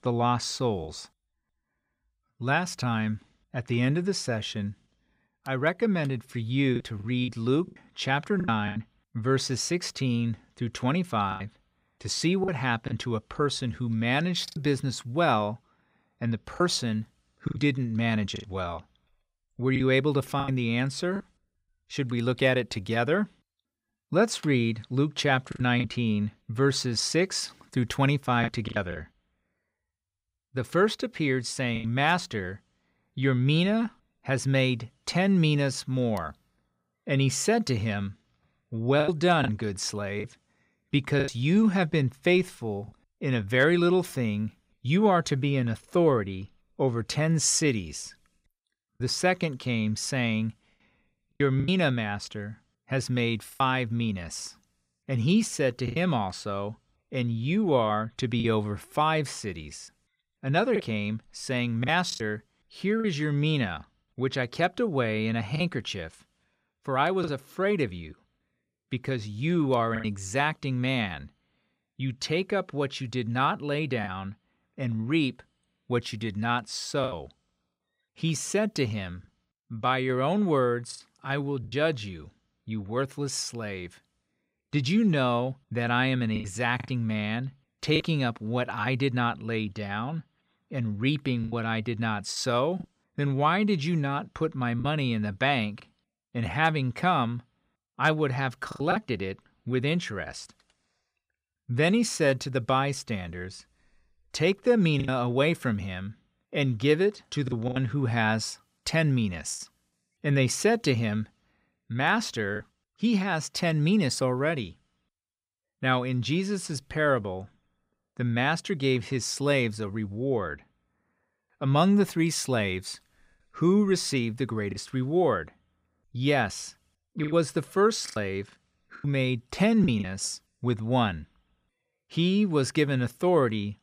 the lost souls. Last time, at the end of the session, I recommended for you to read Luke chapter 9 verses 16 through 25 to see what happened to a person who managed the business well. And the person who didn't manage it well. Were you able to find the answer? Should we look at it together? Let's read Luke chapter 19, verses 6 through 25 together. The first appeared, saying, Master, your mina has made ten minas more. And he said to him, Well done, good slave, because you have been faithful in a very little thing you are to be an authority over 10 cities the second came saying your mina master has made 5 minas and he said to him also and you are to be over 5 cities another came saying master here is your mina which i kept away in a handkerchief for i was afraid of you because you are an exacting man you take up what you did not lay down and reap what you did not sow. He said to him, By your own words I will judge you, you worthless slave. Did you know that I am an exacting man, taking up what I did not lay down and reaping what I did not sow? Then why did you not put my money in the bank, and having come, I would have collected it with interest? Then he said to the bystanders, Take the mina away from him and give it to the one who has ten minas. And they said to him, Master, he has ten minas already. Now, in Jesus' parable, the master gave his slaves a reward. Among the three slaves, who received the greatest reward? Yes, it was the first slave who made ten minas with one he was given authority